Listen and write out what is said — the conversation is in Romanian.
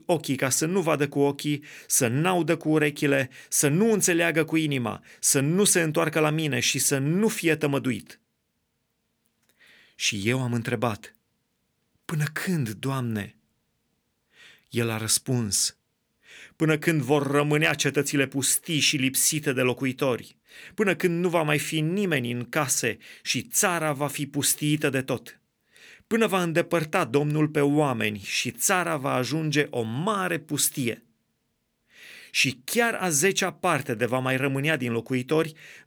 ochii ca să nu vadă cu ochii, să naudă cu urechile, să nu înțeleagă cu inima, să nu se întoarcă la mine și să nu fie tămăduit. Și eu am întrebat, până când, Doamne? El a răspuns, până când vor rămânea cetățile pustii și lipsite de locuitori, până când nu va mai fi nimeni în case și țara va fi pustiită de tot, până va îndepărta Domnul pe oameni și țara va ajunge o mare pustie. Și chiar a zecea parte de va mai rămânea din locuitori